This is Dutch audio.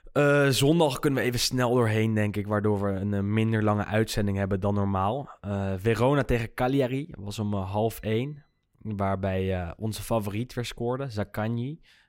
zondag kunnen we even snel doorheen, denk ik. Waardoor we een minder lange uitzending hebben dan normaal. Uh, Verona tegen Cagliari was om half één. Waarbij uh, onze favoriet weer scoorde, Zacagni.